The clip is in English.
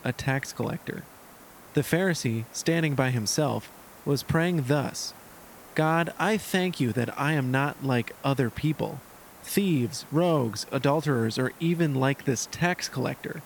a tax collector. The Pharisee, standing by himself, was praying thus God, I thank you that I am not like other people, thieves, rogues, adulterers, or even like this tax collector.